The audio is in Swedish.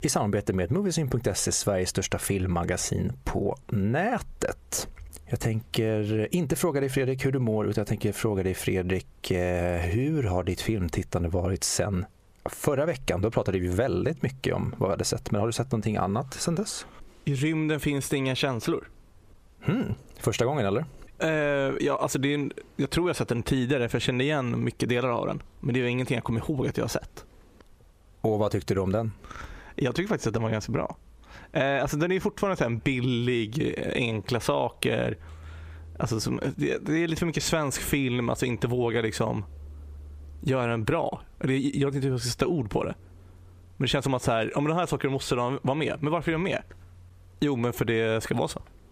i samarbete med ett Sveriges största filmmagasin på nätet Jag tänker inte fråga dig Fredrik hur du mår utan jag tänker fråga dig Fredrik Hur har ditt filmtittande varit sen förra veckan? Då pratade vi väldigt mycket om vad jag hade sett men har du sett någonting annat sen dess? I rymden finns det inga känslor hmm. Första gången eller? Uh, ja, alltså det är en jag tror jag har sett den tidigare, för jag känner igen mycket delar av den Men det är ju ingenting jag kommer ihåg att jag har sett Och vad tyckte du om den? Jag tyckte faktiskt att den var ganska bra Alltså den är ju fortfarande så här en billig, enkla saker Alltså det är lite för mycket svensk film, alltså inte våga liksom Göra den bra Jag vet inte hur sista ord på det Men det känns som att så här, om de här sakerna måste de vara med, men varför är de med? Jo men för det ska vara så